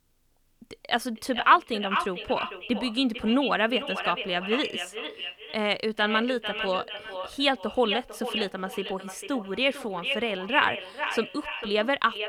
alltså typ allting de tror på, det bygger inte på några vetenskapliga bevis. Eh, utan man litar på, helt och hållet, så förlitar man sig på historier från föräldrar som upplever att